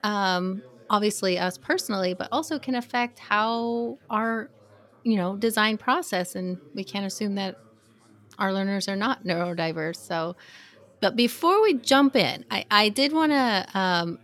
um, obviously, us personally, but also can affect how our, you know, design process. And we can't assume that. Our learners are not neurodiverse. So, but before we jump in, I, I did want to um,